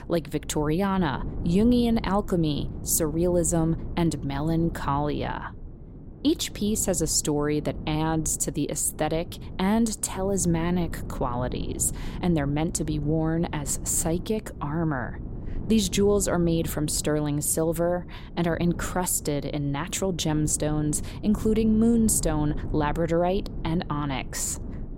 like Victoriana, Jungian alchemy, surrealism, and melancholia. Each piece has a story that adds to the aesthetic and talismanic qualities, and they're meant to be worn as psychic armor. These jewels are made from sterling silver and are encrusted in natural gemstones, including moonstone, labradorite, and onyx.